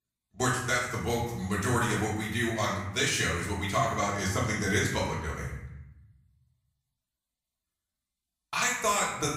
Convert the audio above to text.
which that's the bulk majority of what we do on this show is what we talk about is something that is public domain. I thought the